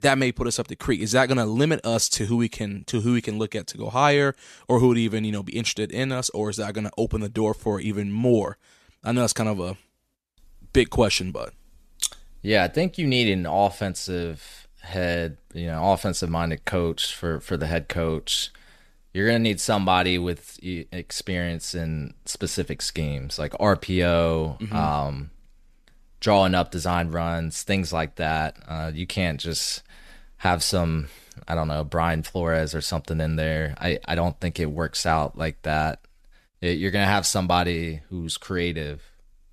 that may put us up the creek is that going to limit us to who we can to who we can look at to go higher or who would even you know be interested in us or is that going to open the door for even more i know that's kind of a big question but yeah i think you need an offensive head you know offensive minded coach for for the head coach you're gonna need somebody with experience in specific schemes, like RPO, mm-hmm. um, drawing up design runs, things like that. Uh, you can't just have some, I don't know, Brian Flores or something in there. I, I don't think it works out like that. It, you're gonna have somebody who's creative.